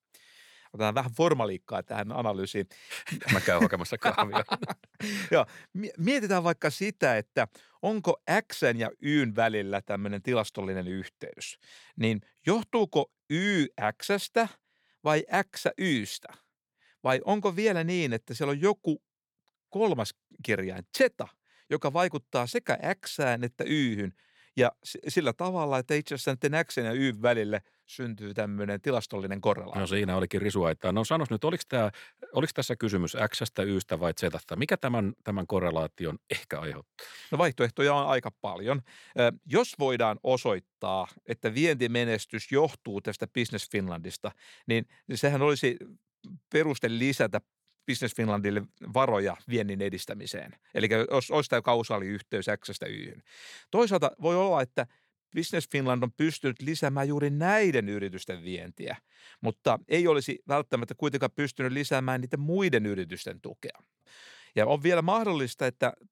otetaan vähän formaliikkaa tähän analyysiin. Mä käyn hakemassa kahvia. ja, mietitään vaikka sitä, että onko X ja y:n välillä tämmöinen tilastollinen yhteys. Niin johtuuko Y X vai X Ystä? Vai onko vielä niin, että siellä on joku kolmas kirjain, Z, joka vaikuttaa sekä X että Y, ja sillä tavalla, että itse asiassa nyt X ja Y välille syntyy tämmöinen tilastollinen korrelaatio. No siinä olikin risua, no sanos nyt, oliko, tämä, oliko tässä kysymys Xstä, Ystä vai Z? mikä tämän, tämän korrelaation ehkä aiheuttaa? No vaihtoehtoja on aika paljon. Jos voidaan osoittaa, että vientimenestys johtuu tästä Business Finlandista, niin sehän olisi perusten lisätä Business Finlandille varoja viennin edistämiseen. Eli oista ois jo kausaaliyhteys Saksasta yhyn Toisaalta voi olla, että Business Finland on pystynyt lisäämään juuri näiden yritysten vientiä, mutta ei olisi välttämättä kuitenkaan pystynyt lisäämään niitä muiden yritysten tukea. Ja on vielä mahdollista, että